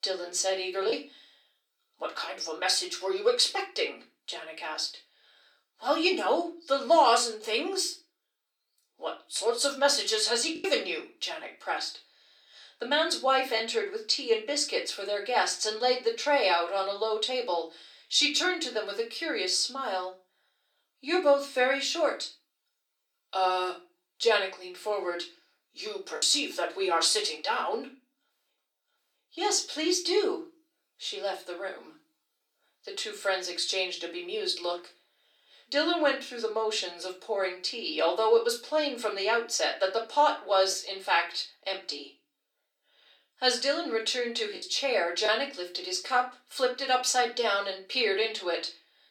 Dylan said eagerly. What kind of a message were you expecting? Janik asked. Well, you know, the laws and things. What sorts of messages has he given you? Janik pressed. The man's wife entered with tea and biscuits for their guests and laid the tray out on a low table. She turned to them with a curious smile. You're both very short. Uh, Janet leaned forward. You perceive that we are sitting down? Yes, please do. She left the room. The two friends exchanged a bemused look. Dylan went through the motions of pouring tea, although it was plain from the outset that the pot was, in fact, empty. As Dillon returned to his chair, Janik lifted his cup, flipped it upside down, and peered into it.